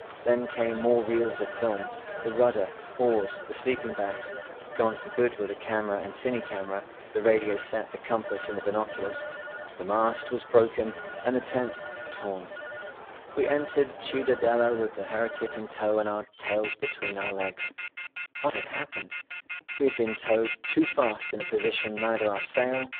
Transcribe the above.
Then came more reels of film the rudder, oars, the sleeping bags. Gone for good were the camera and cine camera, the radio set, the compass, and the binoculars. The mast was broken, and the tent torn. We entered Tudadella with the heretic in tow and our tails between our legs. What had happened? We had been towed too fast in a position neither our sail